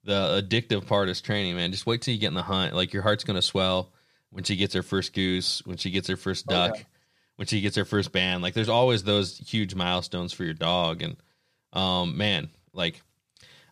the addictive part is training man just wait till you get in the hunt like your heart's gonna swell when she gets her first goose when she gets her first duck okay. when she gets her first band like there's always those huge milestones for your dog and um man like